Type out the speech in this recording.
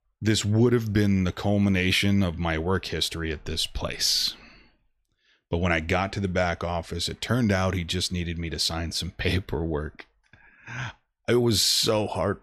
this would have been the culmination of my work history at this place. But when I got to the back office, it turned out he just needed me to sign some paperwork. I was so